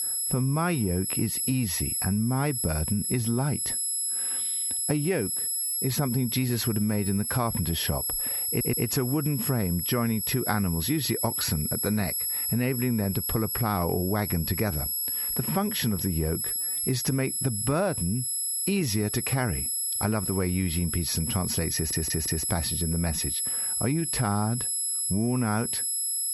for my yoke is easy and my burden is light." A yoke is something Jesus would have made in the carpenter's shop. It's a wooden frame joining two animals, usually oxen, at the neck, enabling them to pull a plow or wagon together. The function of the yoke is to make the burden easier to carry. I love the way Eugene Peterson translates this passage in The Message. Are you tired, worn out,